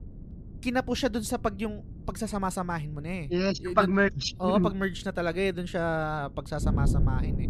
Kinapos siya doon sa pag yung pagsasamasamahin mo na eh. 'yung yes, pag-merge. O, pag-merge na talaga 'yun eh, siya pagsasamasamahin eh.